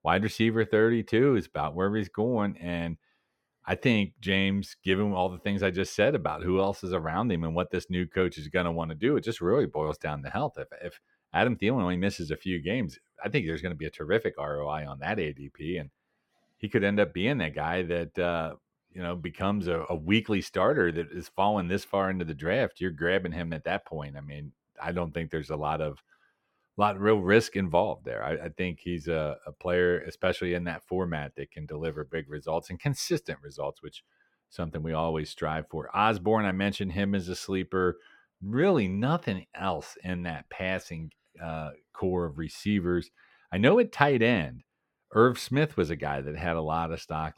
wide receiver 32 is about where he's going. And I think James, given all the things I just said about who else is around him and what this new coach is gonna want to do, it just really boils down to health. If if Adam Thielen only misses a few games, I think there's gonna be a terrific ROI on that ADP and he could end up being that guy that uh you know, becomes a, a weekly starter that is falling this far into the draft. You're grabbing him at that point. I mean, I don't think there's a lot of lot of real risk involved there. I, I think he's a, a player, especially in that format, that can deliver big results and consistent results, which is something we always strive for. Osborne, I mentioned him as a sleeper. Really, nothing else in that passing uh, core of receivers. I know at tight end. Irv Smith was a guy that had a lot of stock